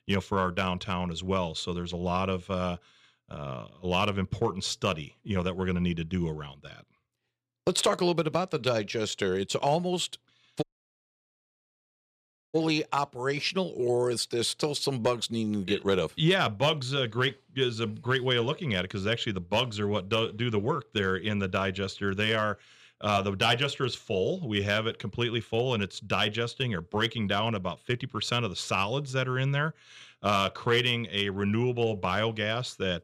You know, for our downtown as well. So there's a lot of uh, uh, a lot of important study. You know, that we're going to need to do around that. Let's talk a little bit about the digester. It's almost fully operational or is there still some bugs needing to get rid of? Yeah, bugs a great is a great way of looking at it because actually the bugs are what do, do the work there in the digester. They are uh, the digester is full. We have it completely full and it's digesting or breaking down about 50% of the solids that are in there, uh, creating a renewable biogas